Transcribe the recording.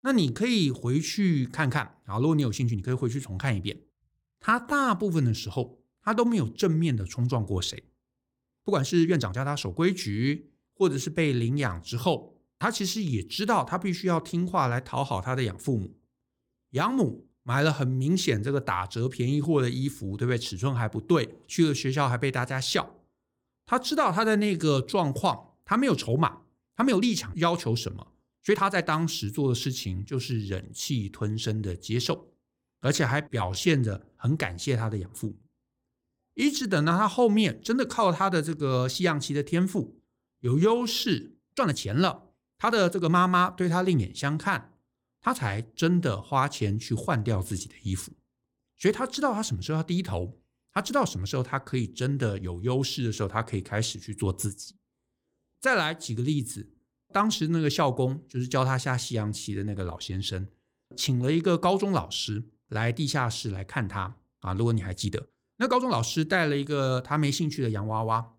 那你可以回去看看啊！然后如果你有兴趣，你可以回去重看一遍。他大部分的时候，他都没有正面的冲撞过谁。不管是院长教他守规矩，或者是被领养之后，他其实也知道他必须要听话来讨好他的养父母。养母买了很明显这个打折便宜货的衣服，对不对？尺寸还不对，去了学校还被大家笑。他知道他的那个状况。他没有筹码，他没有立场，要求什么，所以他在当时做的事情就是忍气吞声的接受，而且还表现着很感谢他的养父母，一直等到他后面真的靠他的这个西洋期的天赋有优势赚了钱了，他的这个妈妈对他另眼相看，他才真的花钱去换掉自己的衣服，所以他知道他什么时候要低头，他知道什么时候他可以真的有优势的时候，他可以开始去做自己。再来几个例子，当时那个校工就是教他下西洋棋的那个老先生，请了一个高中老师来地下室来看他啊。如果你还记得，那个高中老师带了一个他没兴趣的洋娃娃